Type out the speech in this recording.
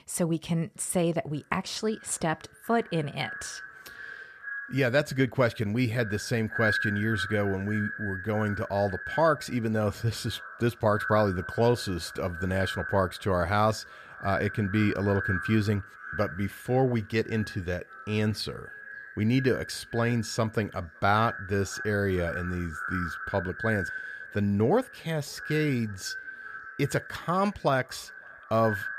so we can say that we actually stepped foot in it? Yeah, that's a good question. We had the same question years ago when we were going to all the parks, even though this, is, this park's probably the closest of the national parks to our house. Uh, it can be a little confusing. But before we get into that answer, we need to explain something about this area and these these public lands the north cascades it's a complex of